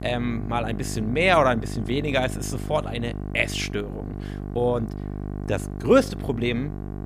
ähm, mal ein bisschen mehr oder ein bisschen weniger ist, ist sofort eine Essstörung. Und das größte Problem